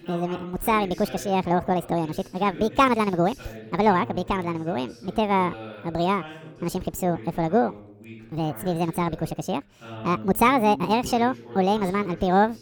זה מוצר עם ביקוש קשיח לאורך כל ההיסטוריה האנושית. אגב, בעיקר נדל"ן למגורים. אבל לא רק, בעיקר נדל"ן למגורים. מטבע הבריאה אנשים חיפשו איפה לגור, וסביב זה נוצר הביקוש הקשיח. המוצר הזה, הערך שלו עולה עם הזמן על פי רוב.